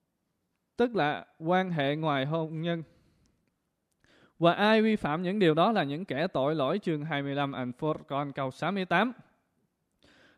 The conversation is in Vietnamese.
tức là quan hệ ngoài hôn nhân và ai vi phạm những điều đó là những kẻ tội lỗi chương 25 anh phật còn câu 68